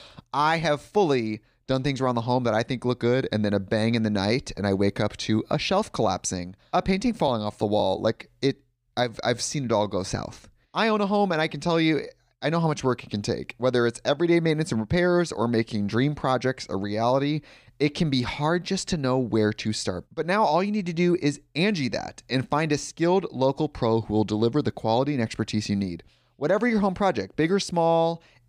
I have fully done things around the home that I think look good and then a bang in the night and I wake up to a shelf collapsing, a painting falling off the wall, like it I've I've seen it all go south. I own a home and I can tell you i know how much work it can take whether it's everyday maintenance and repairs or making dream projects a reality it can be hard just to know where to start but now all you need to do is angie that and find a skilled local pro who will deliver the quality and expertise you need whatever your home project big or small